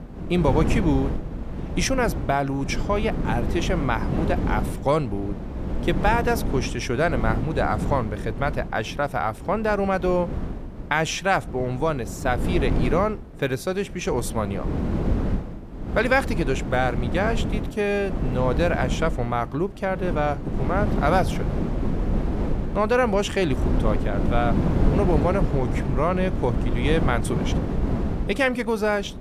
این بابا کی بود؟ ایشون از بلوچ های ارتش محمود افغان بود که بعد از کشته شدن محمود افغان به خدمت اشرف افغان در اومد و اشرف به عنوان سفیر ایران فرستادش پیش عثمانیا ولی وقتی که داشت برمیگشت دید که نادر اشرف رو مغلوب کرده و حکومت عوض شده نادر هم باش خیلی خوب تا کرد و اونو به عنوان حکمران کهگیلوی منصوبش کرد یکم که گذشت